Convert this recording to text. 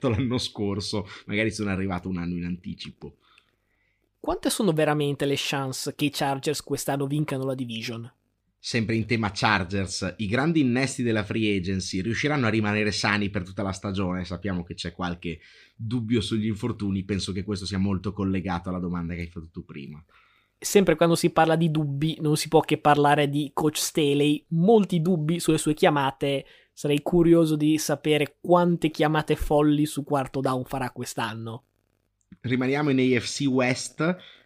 l'anno scorso, magari sono arrivato un anno in anticipo. Quante sono veramente le chance che i Chargers quest'anno vincano la division? Sempre in tema Chargers, i grandi innesti della free agency riusciranno a rimanere sani per tutta la stagione. Sappiamo che c'è qualche dubbio sugli infortuni, penso che questo sia molto collegato alla domanda che hai fatto tu prima. Sempre, quando si parla di dubbi, non si può che parlare di coach Staley, molti dubbi sulle sue chiamate. Sarei curioso di sapere quante chiamate folli su quarto down farà quest'anno. Rimaniamo in AFC West